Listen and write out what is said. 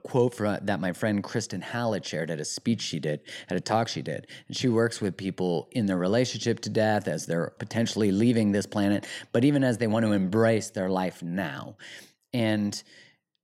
quote from, that my friend Kristen Hallett shared at a speech she did, at a talk she did. And she works with people in their relationship to death, as they're potentially leaving this planet, but even as they want to embrace their life now. And